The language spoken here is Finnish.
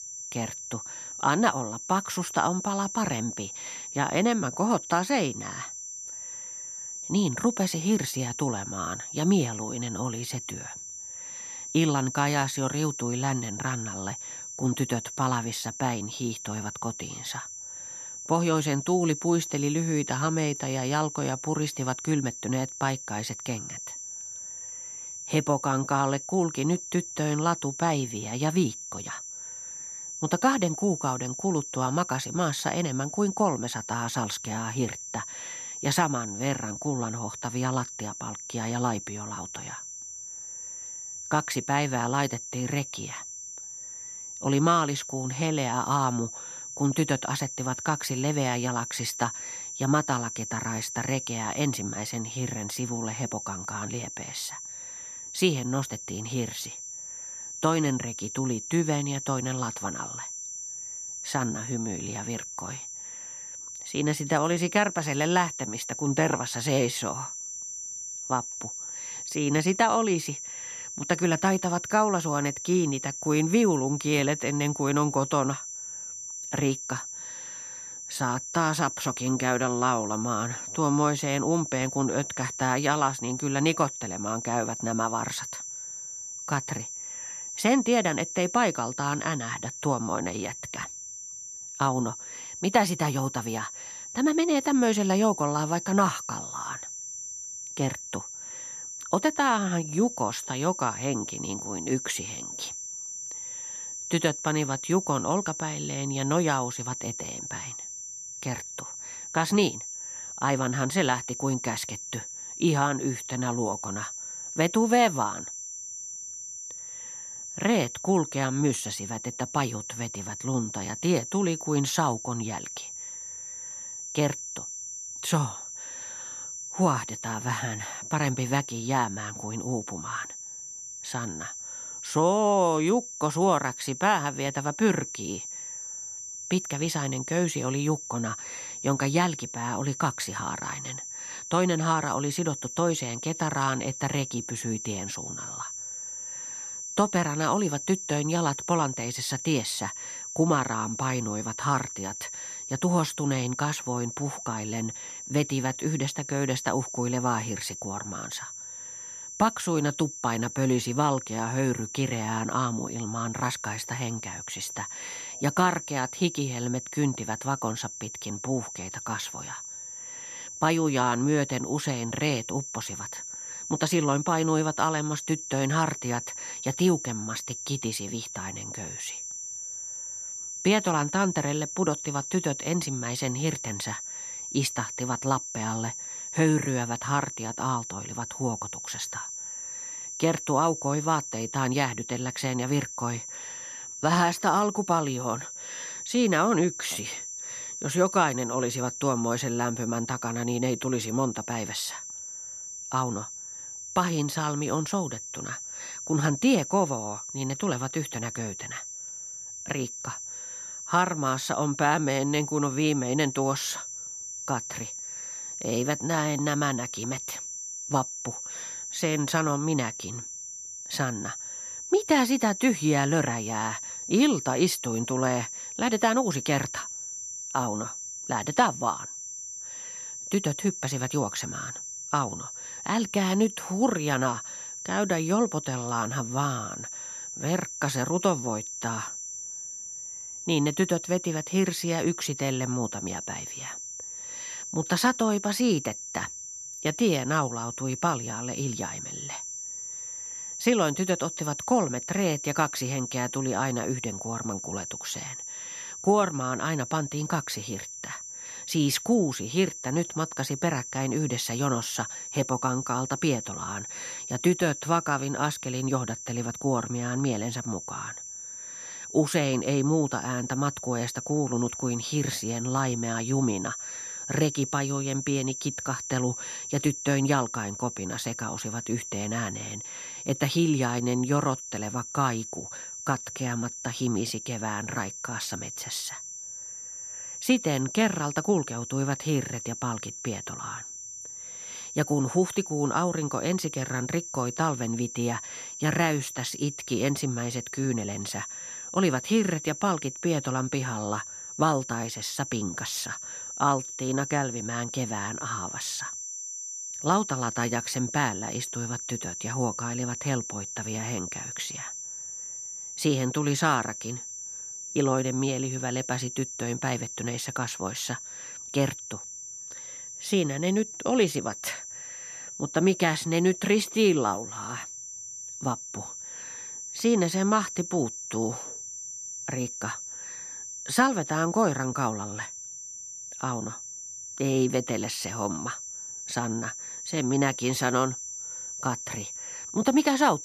kerttu. Anna olla paksusta, on pala parempi. Ja enemmän kohottaa seinää. Niin rupesi hirsiä tulemaan, ja mieluinen oli se työ. Illan kajas jo riutui lännen rannalle, kun tytöt palavissa päin hiihtoivat kotiinsa. Pohjoisen tuuli puisteli lyhyitä hameita ja jalkoja puristivat kylmettyneet paikkaiset kengät. Hepokankaalle kulki nyt tyttöön latu päiviä ja viikkoja. Mutta kahden kuukauden kuluttua makasi maassa enemmän kuin 300 salskeaa hirttä ja saman verran kullanhohtavia lattiapalkkia ja laipiolautoja. Kaksi päivää laitettiin rekiä. Oli maaliskuun heleä aamu, kun tytöt asettivat kaksi leveä jalaksista ja matalaketaraista rekeä ensimmäisen hirren sivulle hepokankaan liepeessä. Siihen nostettiin hirsi. Toinen reki tuli tyven ja toinen latvan alle. Sanna hymyili ja virkkoi. Siinä sitä olisi kärpäselle lähtemistä, kun tervassa seisoo. Vappu. Siinä sitä olisi, mutta kyllä taitavat kaulasuonet kiinnitä kuin viulun kielet ennen kuin on kotona. Riikka. Saattaa sapsokin käydä laulamaan. Tuommoiseen umpeen, kun ötkähtää jalas, niin kyllä nikottelemaan käyvät nämä varsat. Katri. Sen tiedän, ettei paikaltaan änähdä tuommoinen jätkä. Auno. Mitä sitä joutavia? Tämä menee tämmöisellä joukollaan vaikka nahkallaan. Kerttu. Otetaanhan jukosta joka henki niin kuin yksi henki. Tytöt panivat Jukon olkapäilleen ja nojausivat eteenpäin. Kerttu, kas niin, aivanhan se lähti kuin käsketty, ihan yhtenä luokona. Vetu vee vaan. Reet kulkea myssäsivät, että pajut vetivät lunta ja tie tuli kuin saukon jälki. Kerttu, tso, huahdetaan vähän, parempi väki jäämään kuin uupumaan. Sanna, Soo, Jukko suoraksi, päähän vietävä pyrkii. Pitkä visainen köysi oli Jukkona, jonka jälkipää oli kaksihaarainen. Toinen haara oli sidottu toiseen ketaraan, että reki pysyi tien suunnalla. Toperana olivat tyttöön jalat polanteisessa tiessä, kumaraan painoivat hartiat ja tuhostunein kasvoin puhkaillen vetivät yhdestä köydestä uhkuilevaa hirsikuormaansa. Paksuina tuppaina pölysi valkea höyry kireään aamuilmaan raskaista henkäyksistä, ja karkeat hikihelmet kyntivät vakonsa pitkin puhkeita kasvoja. Pajujaan myöten usein reet upposivat, mutta silloin painuivat alemmas tyttöin hartiat, ja tiukemmasti kitisi vihtainen köysi. Pietolan tanterelle pudottivat tytöt ensimmäisen hirtensä, istahtivat lappealle, höyryävät hartiat aaltoilivat huokotuksesta. Kerttu aukoi vaatteitaan jäähdytelläkseen ja virkkoi. Vähästä alkupaljoon. Siinä on yksi. Jos jokainen olisivat tuommoisen lämpymän takana, niin ei tulisi monta päivässä. Auno, pahin salmi on soudettuna. Kunhan tie kovoo, niin ne tulevat yhtenä köytenä. Riikka, harmaassa on päämme ennen kuin on viimeinen tuossa. Katri. Eivät näe nämä näkimet. Vappu. Sen sanon minäkin. Sanna. Mitä sitä tyhjää löräjää? Ilta istuin tulee. Lähdetään uusi kerta. Auno. Lähdetään vaan. Tytöt hyppäsivät juoksemaan. Auno. Älkää nyt hurjana. Käydä jolpotellaanhan vaan. Verkka se ruto voittaa. Niin ne tytöt vetivät hirsiä yksitellen muutamia päiviä. Mutta satoipa siitettä, ja tie naulautui paljaalle iljaimelle. Silloin tytöt ottivat kolme treet, ja kaksi henkeä tuli aina yhden kuorman kuljetukseen. Kuormaan aina pantiin kaksi hirttä. Siis kuusi hirttä nyt matkasi peräkkäin yhdessä jonossa hepokankaalta Pietolaan, ja tytöt vakavin askelin johdattelivat kuormiaan mielensä mukaan. Usein ei muuta ääntä matkueesta kuulunut kuin hirsien laimea jumina, rekipajojen pieni kitkahtelu ja tyttöin jalkain kopina sekausivat yhteen ääneen, että hiljainen jorotteleva kaiku katkeamatta himisi kevään raikkaassa metsässä. Siten kerralta kulkeutuivat hirret ja palkit Pietolaan. Ja kun huhtikuun aurinko ensi kerran rikkoi talven vitia ja räystäs itki ensimmäiset kyynelensä, olivat hirret ja palkit Pietolan pihalla, valtaisessa pinkassa, alttiina kälvimään kevään ahavassa. Lautalatajaksen päällä istuivat tytöt ja huokailivat helpoittavia henkäyksiä. Siihen tuli Saarakin. Iloiden mielihyvä lepäsi tyttöin päivettyneissä kasvoissa. Kerttu siinä ne nyt olisivat. Mutta mikäs ne nyt ristiin laulaa? Vappu. Siinä se mahti puuttuu. Rikka. Salvetaan koiran kaulalle. Auno. Ei vetele se homma. Sanna. Sen minäkin sanon. Katri. Mutta mikä